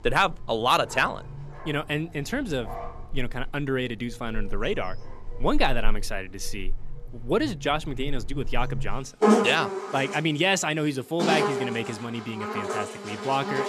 that have a lot of talent. You know, and in terms of, you know, kind of underrated dudes find under the radar. One guy that I'm excited to see, what does Josh McDaniels do with Jakob Johnson? Yeah. Like, I mean, yes, I know he's a fullback. He's going to make his money being a fantastic lead blocker,